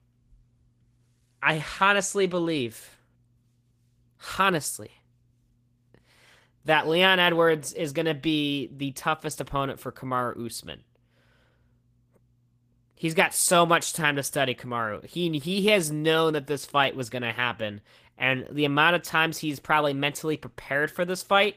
I honestly believe honestly that Leon Edwards is going to be the toughest opponent for Kamaru Usman. He's got so much time to study Kamaru. He he has known that this fight was going to happen and the amount of times he's probably mentally prepared for this